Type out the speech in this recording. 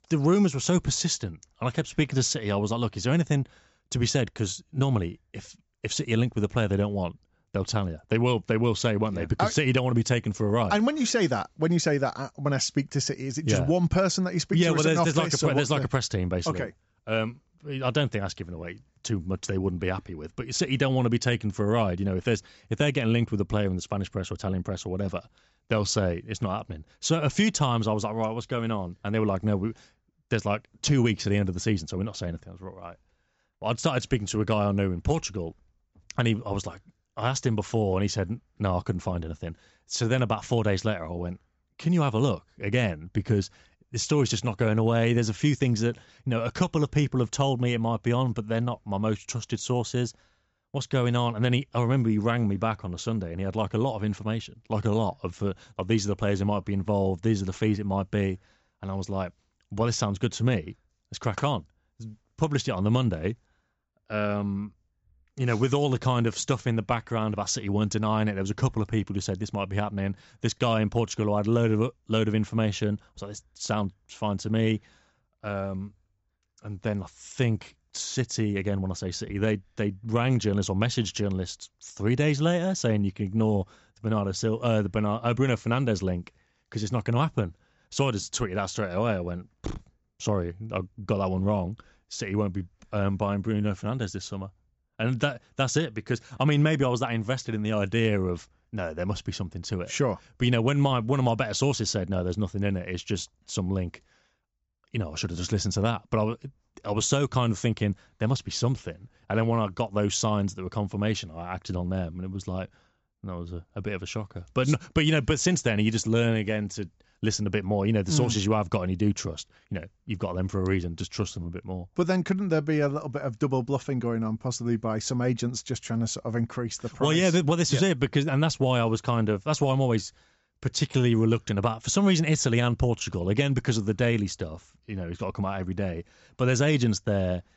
the rumours were so persistent. And I kept speaking to City. I was like, Look, is there anything to be said? Because normally, if, if City are linked with a player they don't want, they'll tell you. They will They will say, won't yeah. they? Because I, City don't want to be taken for a ride. And when you say that, when you say that, when I speak to City, is it just yeah. one person that you speak yeah, to? Yeah, well, is there's, there's, like, a, there's, there's the... like a press team, basically. Okay. Um, I don't think that's giving away too much they wouldn't be happy with. But you, see, you don't want to be taken for a ride. You know, if there's if they're getting linked with a player in the Spanish press or Italian press or whatever, they'll say, it's not happening. So a few times I was like, right, what's going on? And they were like, no, we, there's like two weeks at the end of the season. So we're not saying anything. Else, right? well, I was like, right. right. I'd started speaking to a guy I know in Portugal. And he, I was like, I asked him before and he said, no, I couldn't find anything. So then about four days later, I went, can you have a look again? Because... The story's just not going away. There's a few things that you know. A couple of people have told me it might be on, but they're not my most trusted sources. What's going on? And then he, I remember he rang me back on a Sunday, and he had like a lot of information, like a lot of uh, like these are the players that might be involved. These are the fees it might be. And I was like, "Well, this sounds good to me. Let's crack on." He's published it on the Monday. Um, you know, with all the kind of stuff in the background about City weren't denying it, there was a couple of people who said this might be happening. This guy in Portugal who had a load of, load of information, I was like, this sounds fine to me. Um, and then I think City, again, when I say City, they, they rang journalists or messaged journalists three days later saying you can ignore the, Bernardo, uh, the Bernardo, uh, Bruno Fernandes link because it's not going to happen. So I just tweeted that straight away. I went, sorry, I got that one wrong. City won't be um, buying Bruno Fernandes this summer and that, that's it because i mean maybe i was that invested in the idea of no there must be something to it sure but you know when my one of my better sources said no there's nothing in it it's just some link you know i should have just listened to that but i was, I was so kind of thinking there must be something and then when i got those signs that were confirmation i acted on them and it was like that was a, a bit of a shocker but, no, but you know but since then you just learn again to listen a bit more you know the sources you have got and you do trust you know you've got them for a reason just trust them a bit more but then couldn't there be a little bit of double bluffing going on possibly by some agents just trying to sort of increase the price well yeah well this yeah. is it because and that's why i was kind of that's why i'm always particularly reluctant about for some reason italy and portugal again because of the daily stuff you know it's got to come out every day but there's agents there